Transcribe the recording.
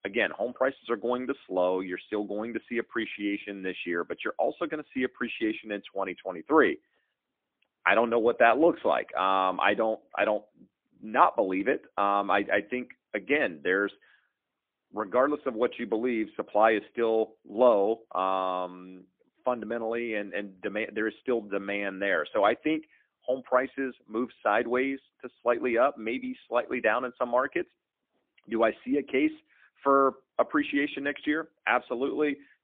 again home prices are going to slow you're still going to see appreciation this year but you're also going to see appreciation in 2023 I don't know what that looks like. Um, I don't, I don't not believe it. Um, I, I think again, there's regardless of what you believe, supply is still low um, fundamentally, and, and demand there is still demand there. So I think home prices move sideways to slightly up, maybe slightly down in some markets. Do I see a case for appreciation next year? Absolutely.